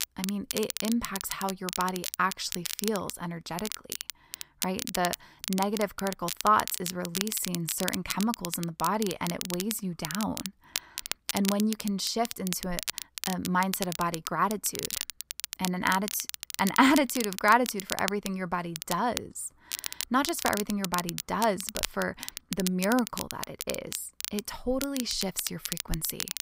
I mean, it impacts how your body actually feels energetically, right? The negative critical thoughts is releasing certain chemicals in the body and it weighs you down. And when you can shift into a, a mindset of body gratitude and an attitude, an attitude of gratitude for everything your body does. Not just for everything your body does, but for the miracle that it is. It totally shifts your frequency.